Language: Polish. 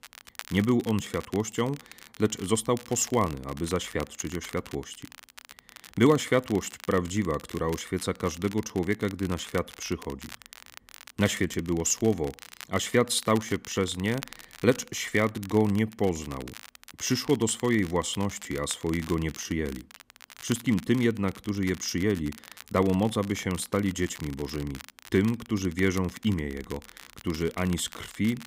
Nie był on światłością, lecz został posłany, aby zaświadczyć o światłości. Była światłość prawdziwa, która oświeca każdego człowieka, gdy na świat przychodzi. Na świecie było słowo, a świat stał się przez nie, lecz świat go nie poznał. Przyszło do swojej własności, a swoi go nie przyjęli. Wszystkim tym jednak, którzy je przyjęli, dało moc, aby się stali dziećmi Bożymi, tym, którzy wierzą w imię Jego, którzy ani z krwi,